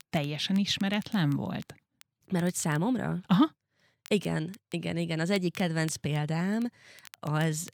teljesen ismeretlen volt? Mert hogy számomra? Aha. Igen, igen, igen. Az egyik kedvenc példám az